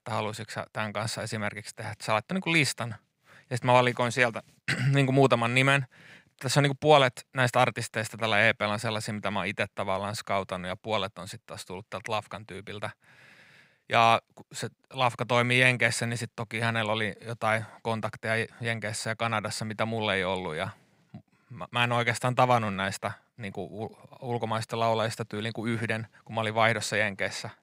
halusitko tämän kanssa esimerkiksi tehdä, että sä niin listan. Ja sitten mä valikoin sieltä niin kuin muutaman nimen, tässä on niinku puolet näistä artisteista tällä EPllä on sellaisia, mitä mä itse tavallaan scoutannut ja puolet on sitten taas tullut tältä Lafkan tyypiltä. Ja kun se Lafka toimii Jenkeissä, niin sitten toki hänellä oli jotain kontakteja Jenkeissä ja Kanadassa, mitä mulle ei ollut. Ja mä en oikeastaan tavannut näistä niin ulkomaista laulajista tyyliin kuin yhden, kun mä olin vaihdossa Jenkeissä.